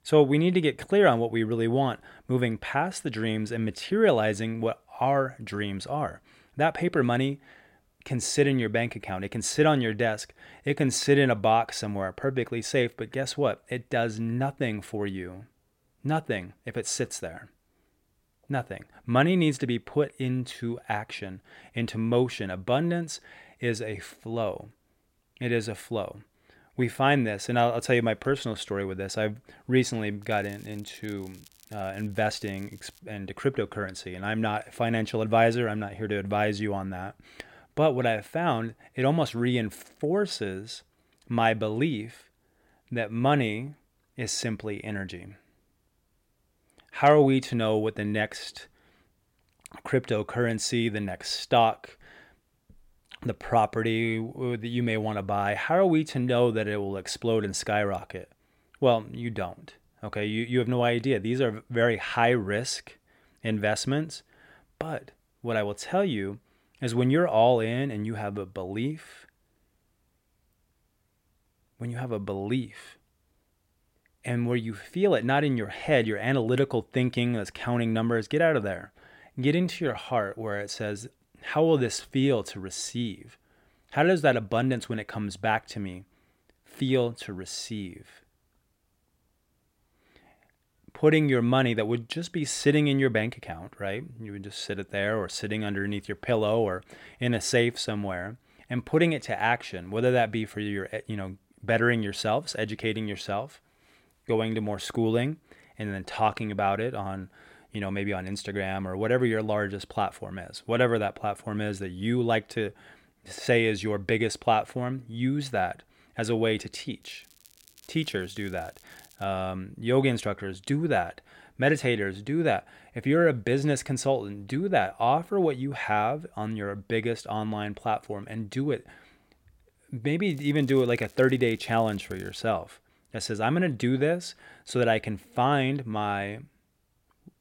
So we need to get clear on what we really want, moving past the dreams and materializing what our dreams are. That paper money. Can sit in your bank account. It can sit on your desk. It can sit in a box somewhere, perfectly safe. But guess what? It does nothing for you. Nothing if it sits there. Nothing. Money needs to be put into action, into motion. Abundance is a flow. It is a flow. We find this, and I'll I'll tell you my personal story with this. I've recently got into uh, investing and cryptocurrency, and I'm not a financial advisor. I'm not here to advise you on that. But what I have found, it almost reinforces my belief that money is simply energy. How are we to know what the next cryptocurrency, the next stock, the property that you may want to buy, how are we to know that it will explode and skyrocket? Well, you don't. Okay. You, you have no idea. These are very high risk investments. But what I will tell you. Is when you're all in and you have a belief, when you have a belief and where you feel it, not in your head, your analytical thinking that's counting numbers, get out of there. Get into your heart where it says, How will this feel to receive? How does that abundance, when it comes back to me, feel to receive? Putting your money that would just be sitting in your bank account, right? You would just sit it there or sitting underneath your pillow or in a safe somewhere and putting it to action, whether that be for your, you know, bettering yourselves, educating yourself, going to more schooling, and then talking about it on, you know, maybe on Instagram or whatever your largest platform is. Whatever that platform is that you like to say is your biggest platform, use that as a way to teach. Teachers do that. Um yoga instructors, do that. Meditators, do that. If you're a business consultant, do that. Offer what you have on your biggest online platform and do it. Maybe even do it like a 30-day challenge for yourself that says, I'm gonna do this so that I can find my